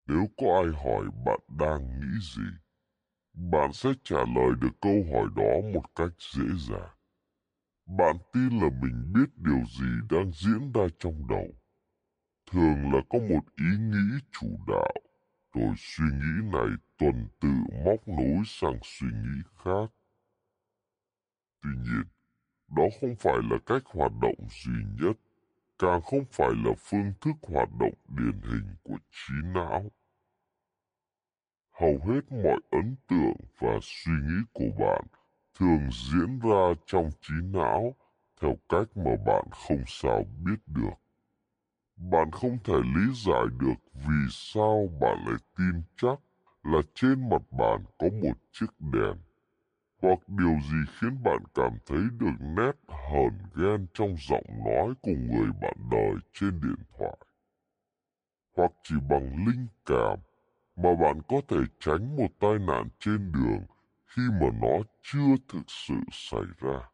Nếu có ai hỏi bạn đang nghĩ gì, bạn sẽ trả lời được câu hỏi đó một cách dễ dàng. Bạn tin là mình biết điều gì đang diễn ra trong đầu. Thường là có một ý nghĩ chủ đạo, rồi suy nghĩ này tuần tự móc nối sang suy nghĩ khác. Tuy nhiên, đó không phải là cách hoạt động duy nhất, càng không phải là phương thức hoạt động điển hình của trí não. Hầu hết mọi ấn tượng và suy nghĩ của bạn thường diễn ra trong trí não theo cách mà bạn không sao biết được. Bạn không thể lý giải được vì sao bạn lại tin chắc là trên mặt bàn có một chiếc đèn hoặc điều gì khiến bạn cảm thấy được nét hờn ghen trong giọng nói của người bạn đời trên điện thoại. Hoặc chỉ bằng linh cảm mà bạn có thể tránh một tai nạn trên đường khi mà nó chưa thực sự xảy ra